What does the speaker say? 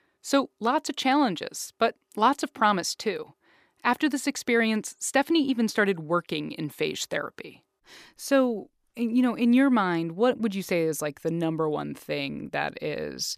So, lots of challenges, but lots of promise too. After this experience, Stephanie even started working in phage therapy. So, you know, in your mind, what would you say is like the number one thing that is